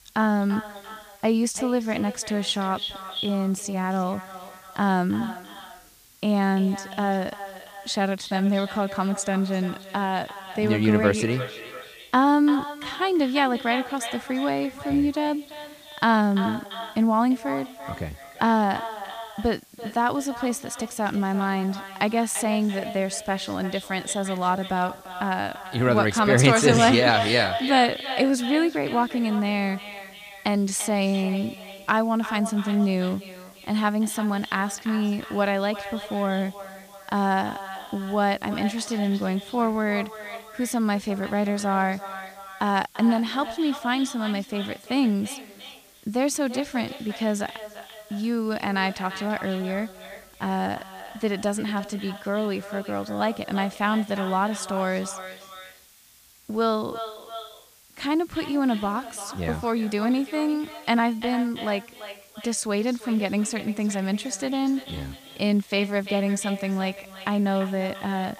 Um, I used to live right next to a shop in Seattle. Um, and uh, shout out to them. They were called Comics Dungeon. Uh they Near were great. university? Um kind of, yeah, like right across the freeway from okay. UW, um, in Wallingford. Okay. Uh but that was a place that sticks out in my mind. I guess saying that they're special and different says a lot about uh, your other what experiences. Stores yeah, yeah. but it was really great walking in there and saying, I want to find something new, and having someone ask me what I liked before, uh, what I'm interested in going forward, who some of my favorite writers are, uh, and then helped me find some of my favorite things. They're so different because. You and I talked about earlier uh, that it doesn't have to be girly for a girl to like it. And I found that a lot of stores will kind of put you in a box yeah. before you do anything. And I've been like dissuaded from getting certain things I'm interested in yeah. in favor of getting something like I know that